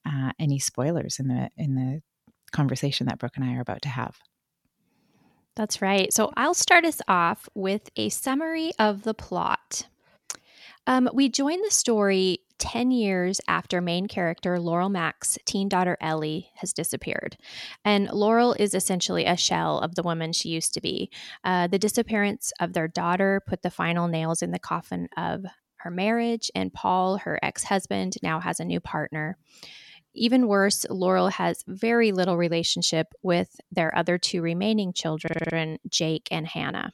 any spoilers in the, in the conversation that Brooke and I are about to have. That's right. So I'll start us off with a summary of the plot. Um, we join the story 10 years after main character Laurel Mack's teen daughter Ellie has disappeared. And Laurel is essentially a shell of the woman she used to be. Uh, the disappearance of their daughter put the final nails in the coffin of her marriage. And Paul, her ex-husband, now has a new partner. Even worse, Laurel has very little relationship with their other two remaining children, Jake and Hannah.